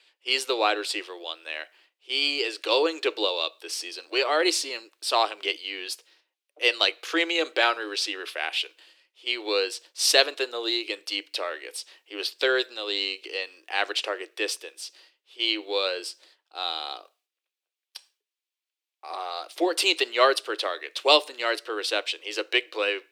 He's the wide receiver one there. He is going to blow up this season. We already see him saw him get used in like premium boundary receiver fashion. He was seventh in the league in deep targets. He was third in the league in average target distance. He was uh, uh, 14th in yards per target, 12th in yards per reception. He's a big play